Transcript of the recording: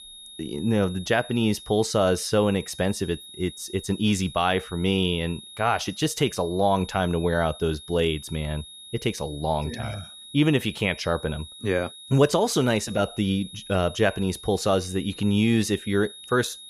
You know, the Japanese pull saw is so inexpensive, it, it's it's an easy buy for me. And gosh, it just takes a long time to wear out those blades, man. It takes a long time, yeah. even if you can't sharpen them. Yeah. And what's also nice about the uh, Japanese pull saws is that you can use, if you're first